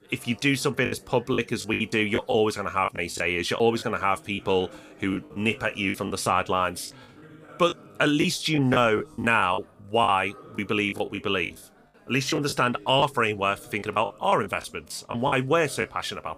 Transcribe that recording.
if you do something as public as we do, you're always going to have naysayers. You're always going to have people who nip at you from the sidelines. But at least you know now why we believe what we believe. At least you understand our framework for thinking about our investments and why we're so passionate